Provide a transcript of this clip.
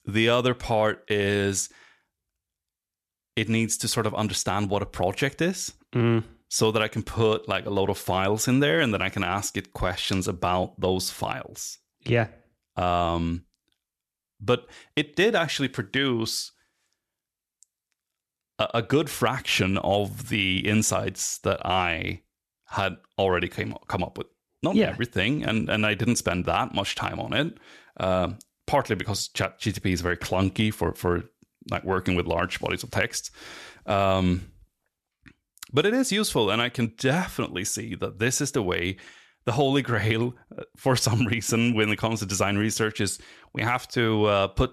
The other part is it needs to sort of understand what a project is. Mm. So that I can put like a load of files in there, and then I can ask it questions about those files. Yeah. Um, but it did actually produce a, a good fraction of the insights that I had already came up, come up with. Not yeah. everything, and and I didn't spend that much time on it. Uh, partly because chat gtp is very clunky for for like working with large bodies of text. Um. But it is useful, and I can definitely see that this is the way. The Holy Grail, for some reason, when it comes to design research, is we have to uh, put